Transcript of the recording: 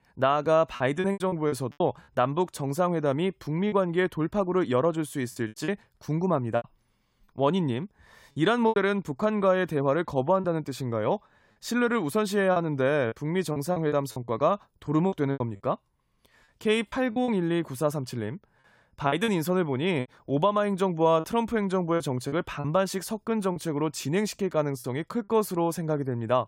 나아가 바이든 행정부에서도 남북 정상회담이 북미관계의 돌파구를 열어줄 수 있을지 궁금합니다. 원희님 이란 모델은 북한과의 대화를 거부한다는 뜻인가요? 신뢰를 우선시해야 하는데 북미 정상회담 성과가 도루묵되는 겁니까? K80129437님. 바이든 인선을 보니 오바마 행정부와 트럼프 행정부의 정책을 반반씩 섞은 정책으로 진행시킬 가능성이 클 것으로 생각이 됩니다.